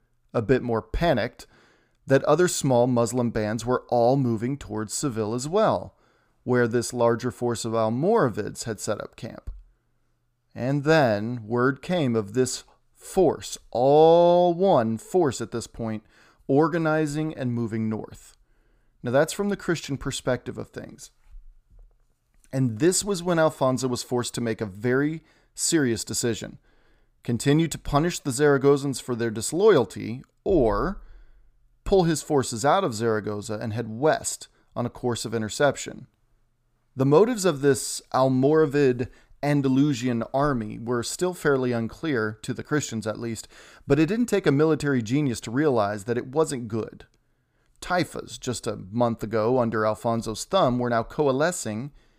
a bit more panicked that other small muslim bands were all moving towards Seville as well where this larger force of almoravids had set up camp and then word came of this force all one force at this point organizing and moving north now that's from the christian perspective of things and this was when alfonso was forced to make a very serious decision continue to punish the zaragozans for their disloyalty or pull his forces out of zaragoza and head west on a course of interception the motives of this almoravid Andalusian army were still fairly unclear, to the Christians at least, but it didn't take a military genius to realize that it wasn't good. Typhas, just a month ago under Alfonso's thumb, were now coalescing